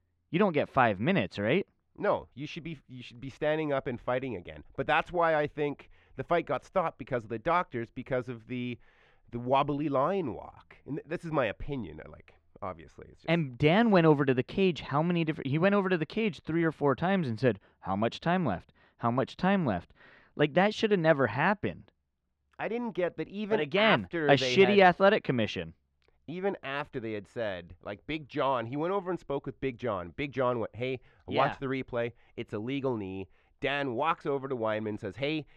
You don't get five minutes, right? No, you should be you should be standing up and fighting again. But that's why I think the fight got stopped because of the doctors, because of the, the wobbly line walk. And This is my opinion. I like obviously, it's just- And Dan went over to the cage. How many different? He went over to the cage three or four times and said, "How much time left? How much time left?" Like that should have never happened. I didn't get that. Even but again, after a they shitty had- athletic commission. Even after they had said, like Big John, he went over and spoke with Big John. Big John went, "Hey, watch yeah. the replay. It's a legal knee." Dan walks over to Weinman, and says, "Hey,